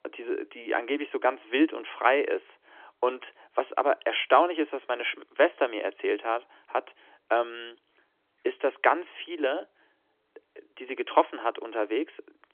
die, die angeblich so ganz wild und frei ist und was aber erstaunlich ist was meine Schwester mir erzählt hat, hat ähm, ist dass ganz viele die sie getroffen hat unterwegs